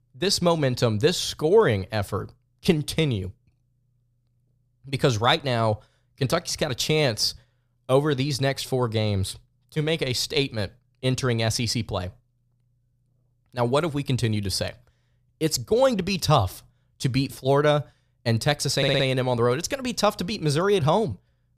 this momentum, this scoring effort continue. Because right now, Kentucky's got a chance over these next four games to make a statement entering SEC play. Now, what if we continue to say it's going to be tough to beat Florida? And Texas A&M on the road. It's going to be tough to beat Missouri at home.